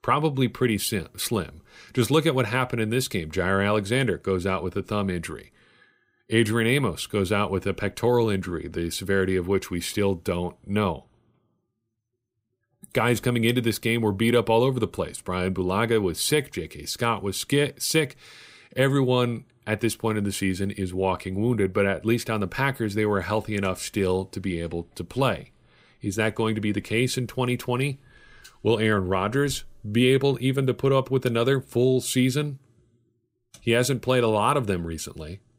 Probably pretty sim- slim. Just look at what happened in this game Jair Alexander goes out with a thumb injury, Adrian Amos goes out with a pectoral injury, the severity of which we still don't know. Guys coming into this game were beat up all over the place. Brian Bulaga was sick, JK Scott was sk- sick. Everyone at this point in the season is walking wounded, but at least on the Packers they were healthy enough still to be able to play. Is that going to be the case in 2020? Will Aaron Rodgers be able even to put up with another full season? He hasn't played a lot of them recently.